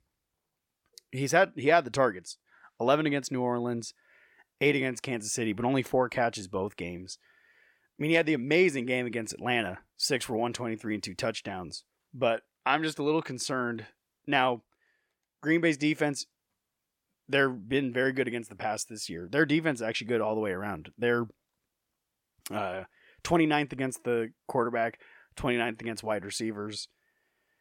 he's had he had the targets eleven against New Orleans, eight against Kansas City, but only four catches both games. I mean, he had the amazing game against Atlanta. Six for 123 and two touchdowns. But I'm just a little concerned. Now, Green Bay's defense, they've been very good against the past this year. Their defense is actually good all the way around. They're uh 29th against the quarterback, 29th against wide receivers.